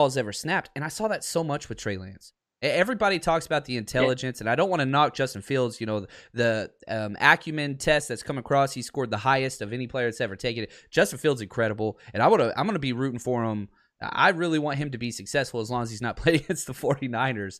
has ever snapped, and I saw that so much with Trey Lance. Everybody talks about the intelligence, and I don't want to knock Justin Fields. You know the um, acumen test that's come across. He scored the highest of any player that's ever taken it. Justin Fields incredible, and I would I'm going to be rooting for him. I really want him to be successful as long as he's not playing against the 49ers.